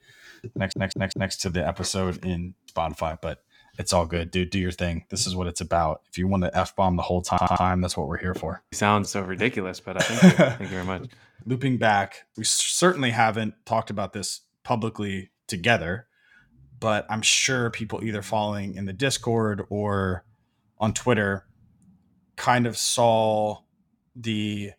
next to the episode in Spotify, but. It's all good, dude. Do your thing. This is what it's about. If you want to F-bomb the whole time, that's what we're here for. It sounds so ridiculous, but I thank, you, thank you very much. Looping back, we certainly haven't talked about this publicly together, but I'm sure people either following in the Discord or on Twitter kind of saw the